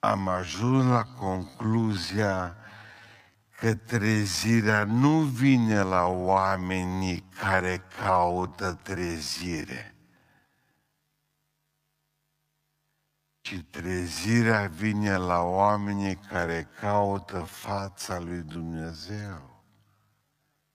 am ajuns la concluzia că trezirea nu vine la oamenii care caută trezire, ci trezirea vine la oamenii care caută fața lui Dumnezeu.